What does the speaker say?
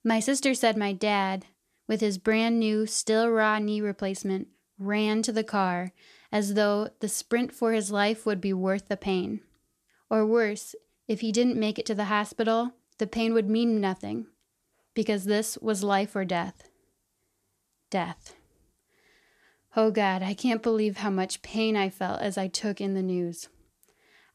My sister said my dad, with his brand new, still raw knee replacement, ran to the car as though the sprint for his life would be worth the pain. Or worse, if he didn't make it to the hospital, the pain would mean nothing because this was life or death. Death. Oh God, I can't believe how much pain I felt as I took in the news.